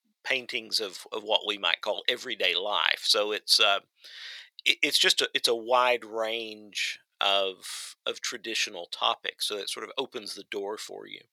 paintings of of what we might call everyday life so it's uh, it, it's just a it's a wide range of of traditional topics so it sort of opens the door for you